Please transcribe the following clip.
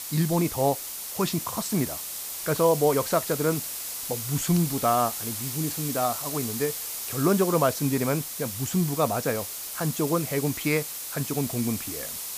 일본이 더 훨씬 컸습니다. 그래서 뭐 역사학자들은 뭐 무승부다, 아니 미군이 승리다 하고 있는데 결론적으로 말씀드리면 그냥 무승부가 맞아요. 한쪽은 해군 피해, 한쪽은 공군 피해.